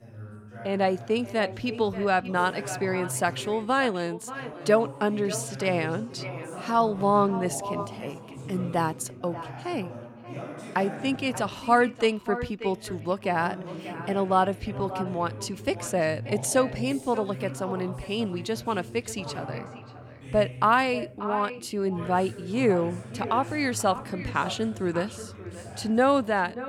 And I think that people who have not experienced sexual violence don't understand how long this can take. And that's okay. I think it's a hard thing for people to look at. And a lot of people can want to fix it. It's so painful to look at someone in pain. We just want to fix each other. But I want to invite you to offer yourself compassion through this. To know that